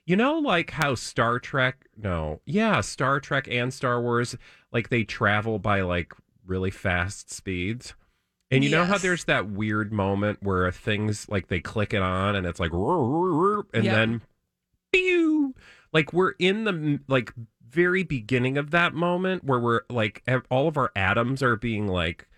you know like how Star Trek no yeah Star Trek and Star Wars like they travel by like really fast speeds and you yes. know how there's that weird moment where things like they click it on and it's like and yep. then like we're in the like very beginning of that moment where we're like all of our atoms are being like,